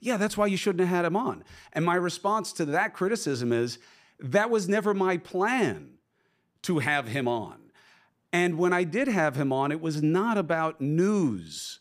yeah, that's why you shouldn't have had him on. And my response to that criticism is that was never my plan to have him on. And when I did have him on, it was not about news